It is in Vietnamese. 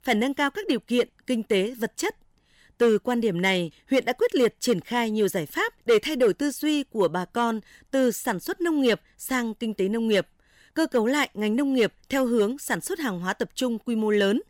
phải nâng cao các điều kiện, kinh tế, vật chất. Từ quan điểm này, huyện đã quyết liệt triển khai nhiều giải pháp để thay đổi tư duy của bà con từ sản xuất nông nghiệp sang kinh tế nông nghiệp cơ cấu lại ngành nông nghiệp theo hướng sản xuất hàng hóa tập trung quy mô lớn,